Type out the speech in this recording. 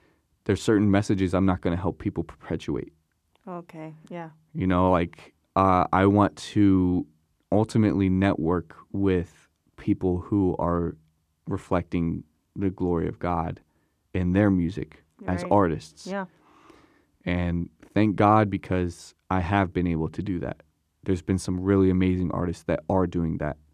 there's certain messages I'm not going to help people perpetuate, okay, yeah, you know, like uh, I want to ultimately network with people who are reflecting the glory of God in their music right. as artists, yeah. And thank God, because I have been able to do that. There's been some really amazing artists that are doing that